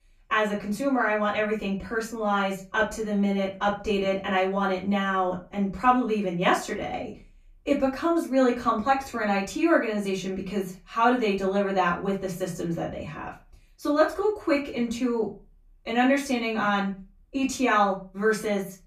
as a consumer, I want everything personalized, up to the minute, updated, and I want it now, and probably even yesterday. It becomes really complex for an IT organization because how do they deliver that with the systems that they have? So let's go quick into an understanding on ETL versus